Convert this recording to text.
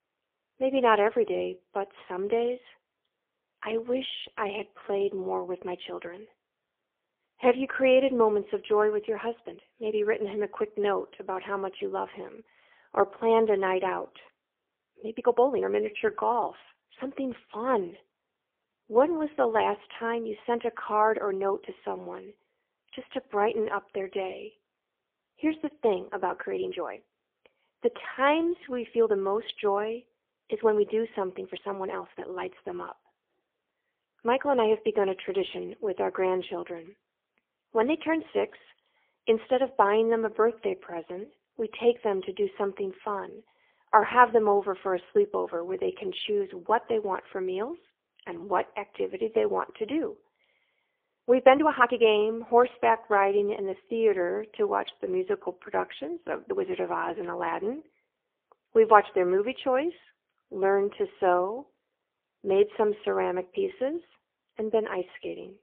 Maybe not every day, but some days. I wish I had played more with my children. Have you created moments of joy with your husband, maybe you written him a quick note about how much you love him, or planned a night out? Maybe go bowling or miniature golf, something fun. When was the last time you sent a card or note to someone just to brighten up their day? Here's the thing about creating joy the times we feel the most joy is when we do something for someone else that lights them up. Michael and I have begun a tradition with our grandchildren. When they turn six, instead of buying them a birthday present, we take them to do something fun. Or have them over for a sleepover where they can choose what they want for meals and what activity they want to do. We've been to a hockey game, horseback riding in the theater to watch the musical productions of The Wizard of Oz and Aladdin. We've watched their movie choice, learned to sew, made some ceramic pieces, and been ice skating.